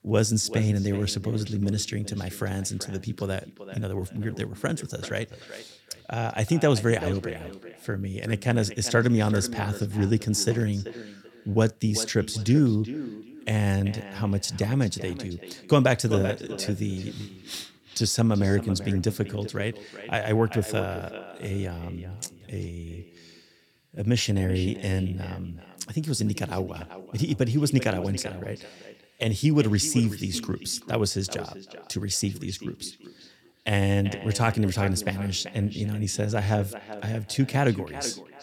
was in Spain and they were supposedly ministering to my friends and to the people that you know they were they were friends with us, right? Uh, I think that was very eye-opening for me and it kind of it started me on this path of really considering what these trips do and how much damage they do going back to the to the to some americans being difficult right i, I worked with a a um, a, a missionary in um, i think he was in nicaragua but he, but he was nicaraguense right and he would receive these groups that was his job to receive these groups and we're talking and we're talking in spanish and you know and he says i have I have two categories